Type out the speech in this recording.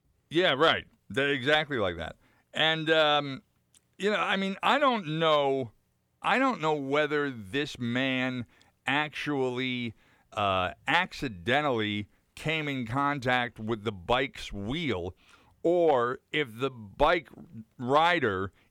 Yeah, right. They're exactly like that. And um, you know, I mean, I don't know. I don't know whether this man actually uh, accidentally came in contact with the bike's wheel or if the bike rider